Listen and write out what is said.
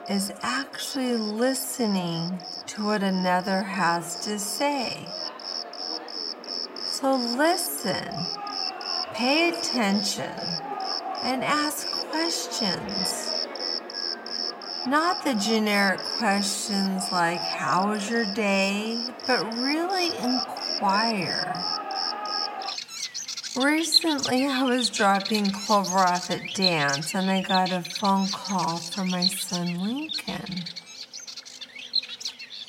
is actually listening to what another has to say. So listen, pay attention, and ask questions. Not the generic questions like, How was your day? but really inquire. Recently, I was dropping Clover off at dance and I got a phone call from my son Lincoln.